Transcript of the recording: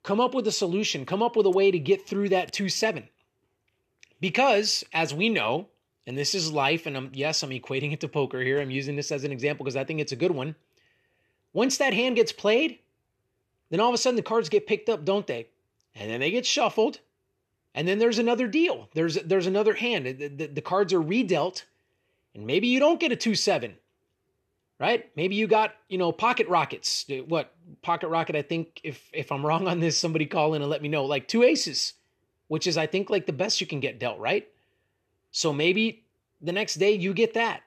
Come up with a solution, come up with a way to get through that 2-7. Because, as we know. And this is life, and I'm, yes, I'm equating it to poker here. I'm using this as an example because I think it's a good one. Once that hand gets played, then all of a sudden the cards get picked up, don't they? And then they get shuffled, and then there's another deal. There's there's another hand. The, the, the cards are redelt and maybe you don't get a two seven, right? Maybe you got you know pocket rockets. What pocket rocket? I think if if I'm wrong on this, somebody call in and let me know. Like two aces, which is I think like the best you can get dealt, right? So maybe the next day you get that.